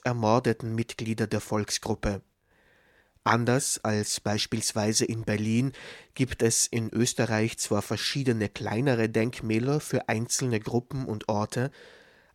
ermordeten Mitglieder der Volksgruppe. Anders als beispielsweise in Berlin gibt es in Österreich zwar verschiedene kleinere Denkmäler für einzelne Gruppen und Orte,